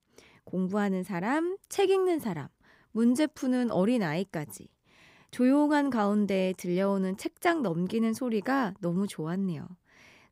공부하는 사람, 책 읽는 사람, 문제 푸는 어린아이까지. 조용한 가운데 들려오는 책장 넘기는 소리가 너무 좋았네요.